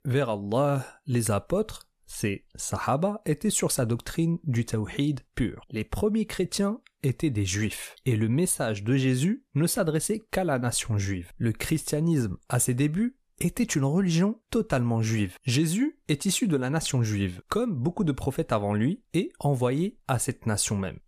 vers Allah, les apôtres, ces sahaba, étaient sur sa doctrine du Tawhid pur. Les premiers chrétiens étaient des juifs et le message de Jésus ne s'adressait qu'à la nation juive. Le christianisme à ses débuts était une religion totalement juive. Jésus est issu de la nation juive, comme beaucoup de prophètes avant lui, et envoyé à cette nation même.